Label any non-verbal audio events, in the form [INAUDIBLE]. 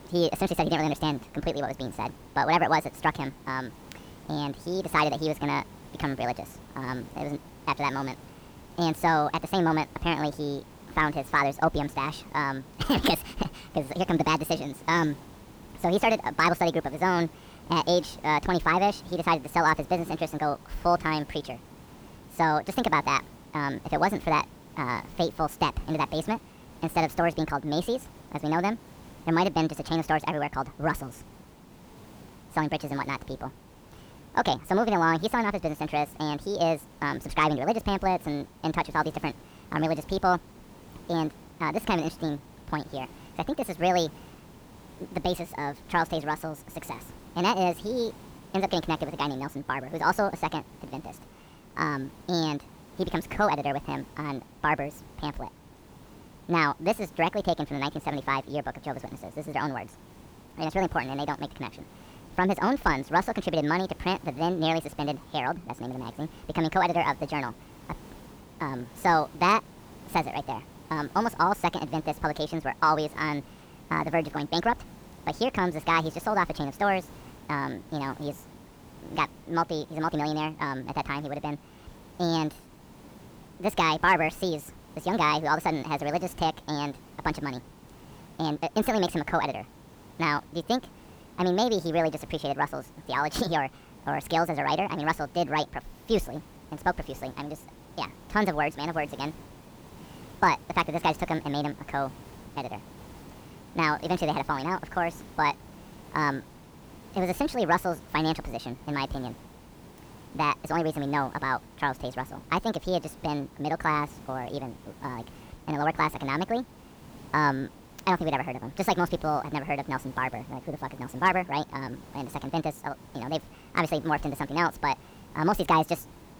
he essentially said he didn't really understand completely what was being said, but whatever it was, it struck him. Um, and he decided that he was gonna become religious. Um, it was an, after that moment, and so at the same moment, apparently, he found his father's opium stash. Um, [LAUGHS] because, [LAUGHS] because here come the bad decisions. Um, so he started a Bible study group of his own. At age 25 uh, ish, he decided to sell off his business interests and go full time preacher. So just think about that. Um, if it wasn't for that uh, fateful step into that basement, instead of stores being called Macy's, as we know them, there might have been just a chain of stores everywhere called Russell's, selling britches and whatnot to people. Okay, so moving along, he's selling off his business interests and he is um, subscribing to religious pamphlets and in touch with all these different um, religious people. And uh, this is kind of an interesting point here because I think this is really the basis of Charles Taze Russell's success. And that is, he ends up getting connected with a guy named Nelson Barber, who's also a Second Adventist. Um, and he becomes co editor with him on Barber's pamphlet. Now, this is directly taken from the 1975 yearbook of Jehovah's Witnesses. This is their own words. And it's really important, and they don't make the connection. From his own funds, Russell contributed money to print the then nearly suspended Herald, that's the name of the magazine, becoming co editor of the journal. Uh, um, so that says it right there. Um almost all second Adventist publications were always on uh the verge of going bankrupt. But here comes this guy, he's just sold off a chain of stores. Um, you know, he's got multi he's a multimillionaire. Um at that time he would have been. And this guy, Barber, sees this young guy who all of a sudden has a religious tick and a bunch of money. And it instantly makes him a co-editor. Now, do you think? I mean, maybe he really just appreciated Russell's theology or, or skills as a writer. I mean, Russell did write profusely, and spoke profusely. I mean, just yeah, tons of words, man of words again. But the fact that this guy just took him and made him a co-editor. Now, eventually they had a falling out, of course, but, um. It was essentially Russell's financial position, in my opinion, that is the only reason we know about Charles Taze Russell. I think if he had just been middle class or even uh, like in a lower class economically, um, I don't think we'd ever heard of him. Just like most people have never heard of Nelson Barber. They're like, "Who the fuck is Nelson Barber?" Right? Um, And the Second Ventus, you know, they've obviously morphed into something else, but. Uh, most of these guys just